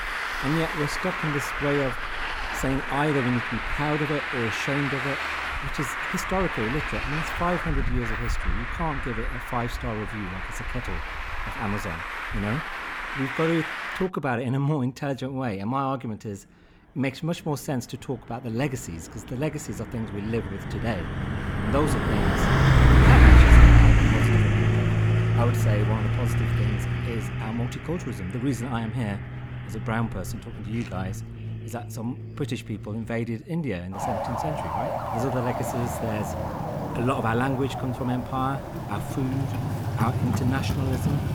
and yet we're stuck in this way of saying either we need to be proud of it or ashamed of it which is historically illiterate i mean it's 500 years of history you can't give it a five star review like it's a kettle of amazon you know we've got to talk about it in a more intelligent way and my argument is it makes much more sense to talk about the legacies because the legacies are things we live with today and those are things that you can actually say are either positive or negative i would say one of the positive things is our multiculturalism the reason i am here as a brown person talking to you guys is that some british people invaded india in the 17th century right but there's other legacies there's a lot of our language comes from empire our food our internationalism